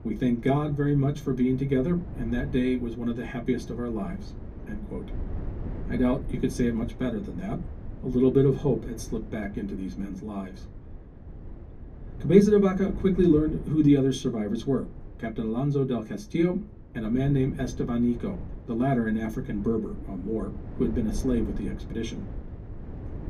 We thank God very much for being together, and that day was one of the happiest of our lives. I doubt you could say it much better than that. A little bit of hope had slipped back into these men's lives. Cabeza de Vaca quickly learned who the other survivors were, Captain Alonso del Castillo and a man named Estevanico, the latter an African Berber, or Moor, who had been a slave with the expedition.